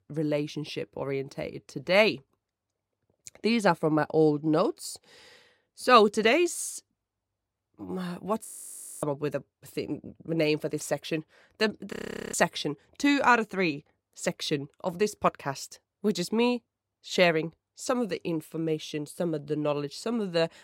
relationship orientated today. These are from my old notes. So today's. What's come up with a a name for this section. the The section, two out of three section of this podcast, which is me sharing some of the information, some of the knowledge, some of the